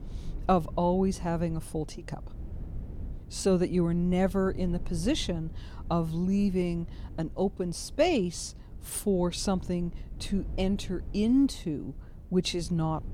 of always having a full teacup. So, that you are never in the position of leaving an open space for something to enter into which is not